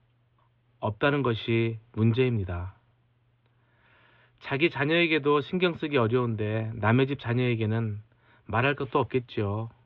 없다는 것이 문제입니다. 자기 자녀에게도 신경 쓰기 어려운데 남의 집 자녀에게는 말할 것도 없겠죠.